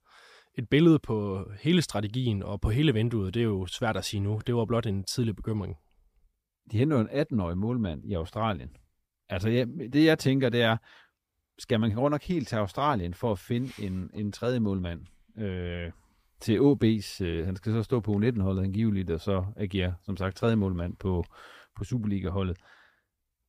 et billede på hele strategien og på hele vinduet, det er jo svært at sige nu. Det var blot en tidlig bekymring. De henter en 18-årig målmand i Australien. Altså ja, det, jeg tænker, det er, skal man gå nok helt til Australien for at finde en, en tredje målmand øh, til OB's, øh, han skal så stå på 19 holdet angiveligt, og så agere, ja, som sagt, tredje målmand på, på Superliga-holdet.